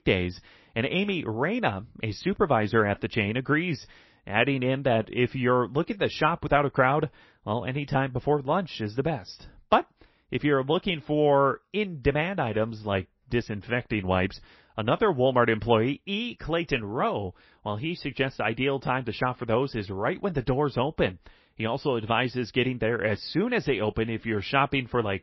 and amy reyna a supervisor at the chain agrees adding in that if you're looking to shop without a crowd well anytime before lunch is the best if you're looking for in-demand items like disinfecting wipes, another Walmart employee, E. Clayton Rowe, while well, he suggests ideal time to shop for those is right when the doors open. He also advises getting there as soon as they open if you're shopping for